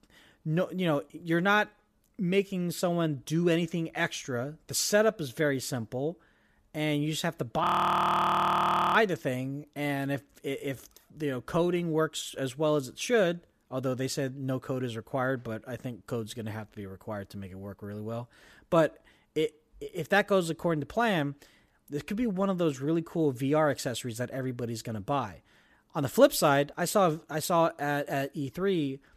no, you know you're not making someone do anything extra. The setup is very simple and you just have to buy the thing and if if you know coding works as well as it should. Although they said no code is required, but I think code's gonna have to be required to make it work really well. But it, if that goes according to plan, this could be one of those really cool VR accessories that everybody's gonna buy. On the flip side, I saw I saw at, at E3